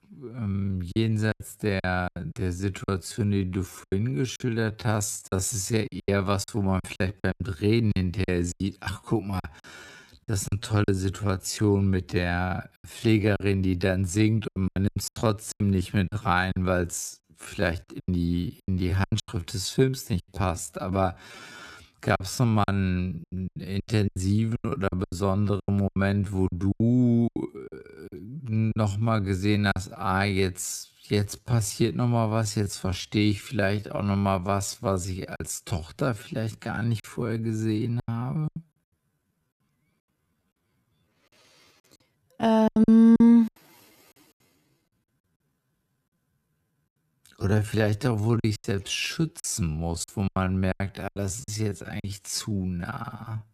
Jenseits der, der Situation, die du vorhin geschildert hast, das ist ja eher was, wo man vielleicht beim Drehen hinterher sieht: Ach, guck mal, das ist eine tolle Situation mit der Pflegerin, die dann singt und man nimmt es trotzdem nicht mit rein, weil es vielleicht in die, in die Handschrift des Films nicht passt. Aber gab es nochmal einen intensiven oder besonderen Moment, wo du nochmal gesehen hast: Ah, jetzt, jetzt passiert nochmal was, jetzt verstehe ich vielleicht auch nochmal was, was ich als Tochter vielleicht gar nicht vorher gesehen habe? Um. Oder vielleicht auch, wo du dich selbst schützen musst, wo man merkt: Ah, das ist jetzt eigentlich zu nah.